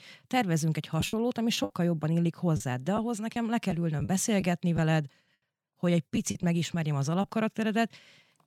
tervezünk egy hasonlót, ami sokkal jobban illik hozzád, de ahhoz nekem le kell ülnöm beszélgetni veled, hogy egy picit megismerjem az alapkarakteredet,